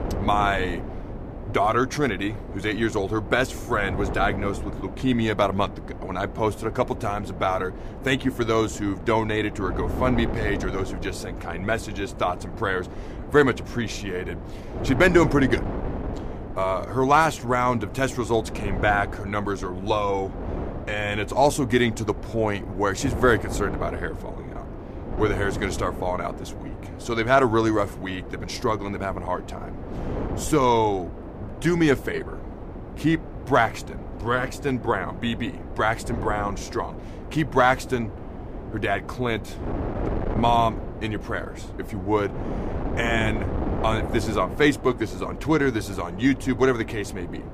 My daughter trinity, who's eight years old, her best friend was diagnosed with leukemia about a month ago when i posted a couple times about her. thank you for those who've donated to her gofundme page or those who've just sent kind messages, thoughts and prayers. very much appreciated. she's been doing pretty good. Uh, her last round of test results came back. her numbers are low. and it's also getting to the point where she's very concerned about her hair falling out, where the hair is going to start falling out this week. so they've had a really rough week. they've been struggling. they have been having a hard time. so do me a favor. Keep Braxton, Braxton Brown, BB, Braxton Brown strong. Keep Braxton, her dad Clint, the mom, in your prayers, if you would. And on, if this is on Facebook, this is on Twitter, this is on YouTube, whatever the case may be,